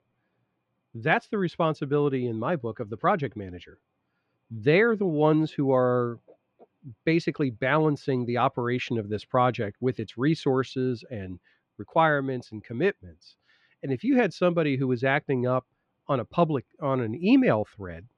that's the responsibility in my book of the project manager they're the ones who are basically balancing the operation of this project with its resources and requirements and commitments and if you had somebody who was acting up on a public on an email thread